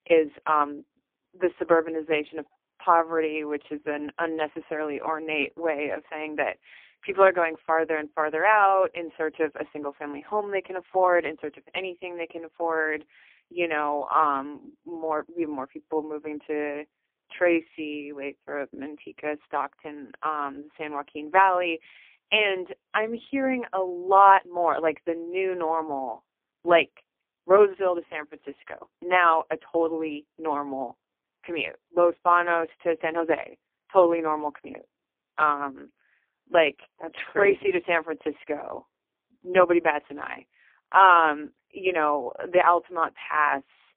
is. Um, the suburbanization of poverty, which is an unnecessarily ornate way of saying that people are going farther and farther out in search of a single family home they can afford, in search of anything they can afford. You know, um, more we have more people moving to Tracy, Lathrop, Manteca, Stockton, um, the San Joaquin Valley, and I'm hearing a lot more like the new normal, like Roseville to San Francisco, now a totally normal. Commute Los Banos to San Jose, totally normal commute. Um, like Tracy to San Francisco, nobody bats an eye. Um, you know, the Altamont Pass